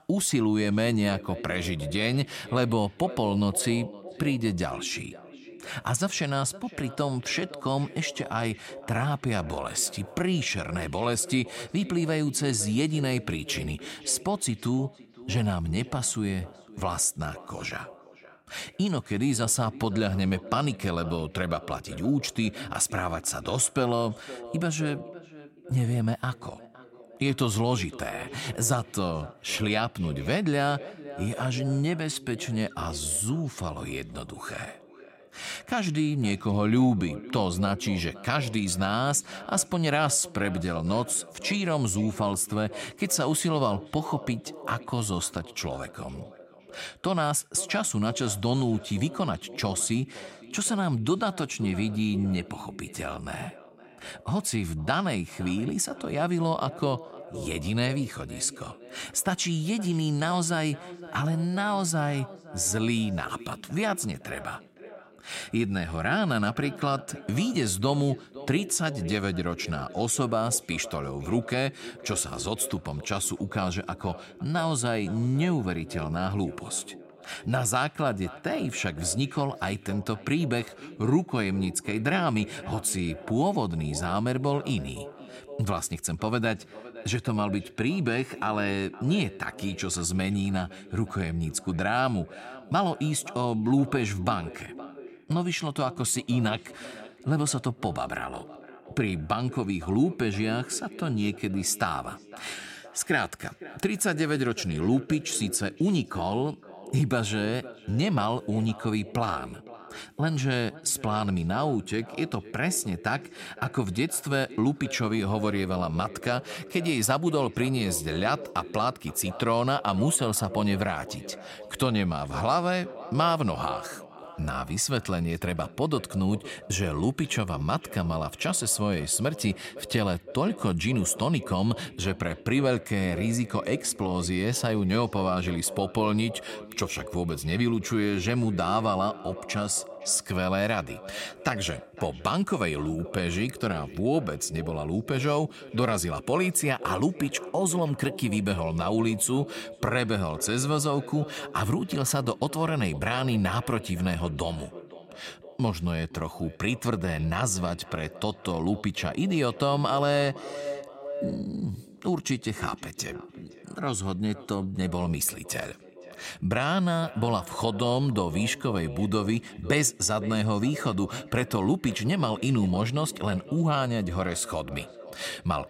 usilujeme nejako prežiť deň, lebo po polnoci príde ďalší. A zavše nás popri tom všetkom ešte aj trápia bolesti, príšerné bolesti, vyplývajúce z jedinej príčiny, z pocitu, že nám nepasuje vlastná koža. Inokedy zasa podľahneme panike, lebo treba platiť účty a správať sa dospelo, ibaže nevieme ako. Je to zložité, za to šliapnúť vedľa je až nebezpečne a zúfalo jednoduché. Každý niekoho ľúbi, to značí, že každý z nás aspoň raz prebdel noc v čírom zúfalstve, keď sa usiloval pochopiť, ako zostať človekom. To nás z času na čas donúti vykonať čosi, čo sa nám dodatočne vidí nepochopiteľné. Hoci v danej chvíli sa to javilo ako jediné východisko. Stačí jediný naozaj, ale naozaj zlý nápad. Viac netreba. Jedného rána napríklad výjde z domu. 39-ročná osoba s pištoľou v ruke, čo sa s odstupom času ukáže ako naozaj neuveriteľná hlúposť. Na základe tej však vznikol aj tento príbeh rukojemníckej drámy, hoci pôvodný zámer bol iný. Vlastne chcem povedať, že to mal byť príbeh, ale nie taký, čo sa zmení na rukojemnícku drámu. Malo ísť o blúpež v banke. No vyšlo to akosi inak lebo sa to pobabralo. Pri bankových lúpežiach sa to niekedy stáva. Skrátka, 39-ročný lúpič síce unikol, ibaže nemal únikový plán. Lenže s plánmi na útek je to presne tak, ako v detstve lúpičovi hovorievala matka, keď jej zabudol priniesť ľad a plátky citróna a musel sa po ne vrátiť. Kto nemá v hlave, má v nohách. Na vysvetlenie treba podotknúť, že Lupičova matka mala v čase svojej smrti v tele toľko džinu s tonikom, že pre priveľké riziko explózie sa ju neopovážili spopolniť, čo však vôbec nevylučuje, že mu dávala občas skvelé rady. Takže po bankovej lúpeži, ktorá vôbec nebola lúpežou, dorazila polícia a lúpič o zlom krky vybehol na ulicu, prebehol cez vozovku a vrútil sa do otvorenej brány náprotivného domu. Možno je trochu pritvrdé nazvať pre toto lúpiča idiotom, ale určite chápete. Rozhodne to nebol mysliteľ. Brána bola vchodom do výškovej budovy bez zadného východu, preto lupič nemal inú možnosť len uháňať hore schodmi. Mal